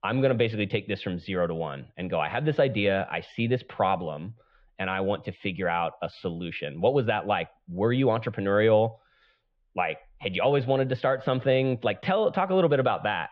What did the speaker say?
i'm going to basically take this from zero to one and go i have this idea i see this problem and I want to figure out a solution. What was that like? Were you entrepreneurial? Like, had you always wanted to start something? Like, tell talk a little bit about that